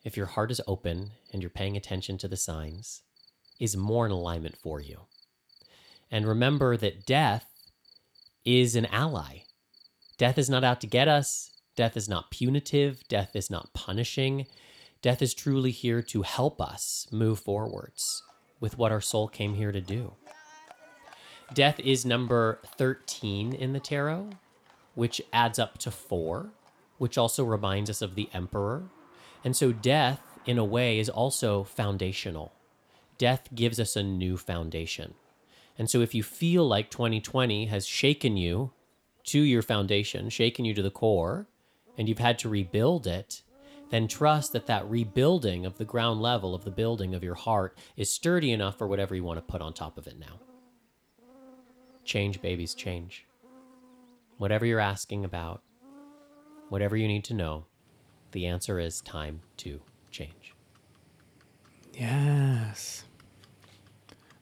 if your heart is open and you're paying attention to the signs, is more in alignment for you. And remember that death is an ally. Death is not out to get us, death is not punitive, death is not punishing. Death is truly here to help us move forwards with what our soul came here to do. Death is number 13 in the tarot, which adds up to four. Which also reminds us of the emperor. And so, death in a way is also foundational. Death gives us a new foundation. And so, if you feel like 2020 has shaken you to your foundation, shaken you to the core, and you've had to rebuild it, then trust that that rebuilding of the ground level of the building of your heart is sturdy enough for whatever you want to put on top of it now. Change, babies, change. Whatever you're asking about. Whatever you need to know, the answer is time to change. Yes.